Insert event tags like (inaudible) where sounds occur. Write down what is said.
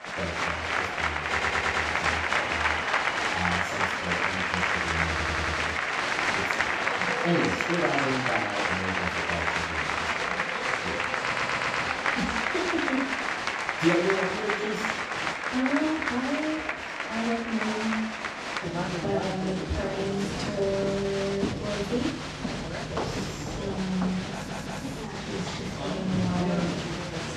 but, uh, that's probably my favorite song. Check it out. Uh, the song's called Uncomfortably Numb. It's good stuff. Anyways, third album by American Football. Check it out. It's good. The end. Bye. (laughs) Do you have any recommendations? Um, I, just, I recommend, uh, praying for Lindsay. Yes. Um, just, she's just getting a lot of,